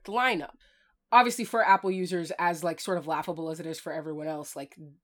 lineup obviously for apple users as like sort of laughable as it is for everyone else like